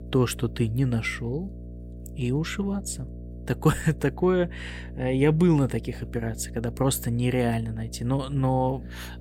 то, что ты не нашел, и ушиваться. Такое, такое. Я был на таких операциях, когда просто нереально найти. Но, но.